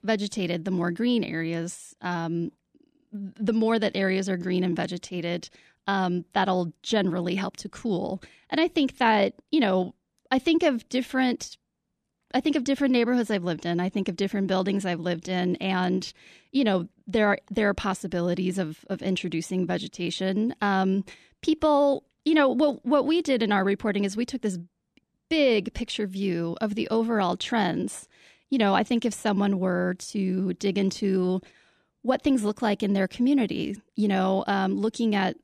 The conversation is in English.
vegetated the more green areas um, the more that areas are green and vegetated um, that'll generally help to cool and i think that you know i think of different i think of different neighborhoods i've lived in i think of different buildings i've lived in and you know there are, there are possibilities of, of introducing vegetation. Um, people, you know, what, what we did in our reporting is we took this big picture view of the overall trends. You know, I think if someone were to dig into what things look like in their community, you know, um, looking at